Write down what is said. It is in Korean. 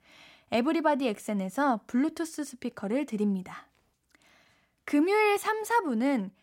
에브리바디 액센에서 블루투스 스피커를 드립니다. 금요일 3, 4분은